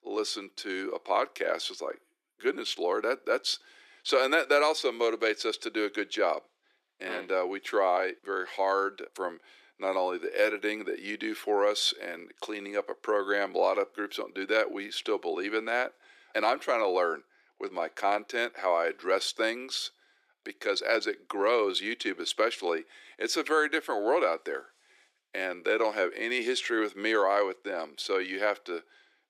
listen to a podcast is like goodness lord that that's so and that that also motivates us to do a good job and mm-hmm. uh, we try very hard from not only the editing that you do for us and cleaning up a program a lot of groups don't do that we still believe in that and I'm trying to learn with my content how I address things because as it grows YouTube especially it's a very different world out there and they don't have any history with me or I with them so you have to